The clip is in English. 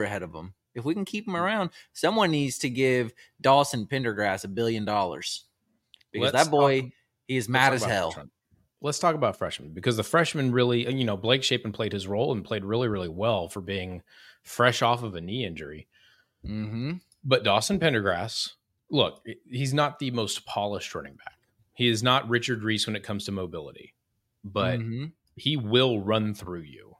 ahead of them. If we can keep him around, someone needs to give Dawson Pendergrass a billion dollars because let's that boy—he is mad as hell. Let's talk about freshmen because the freshman really—you know—Blake Shapen played his role and played really, really well for being fresh off of a knee injury. Mm-hmm. But Dawson Pendergrass, look—he's not the most polished running back. He is not Richard Reese when it comes to mobility, but mm-hmm. he will run through you.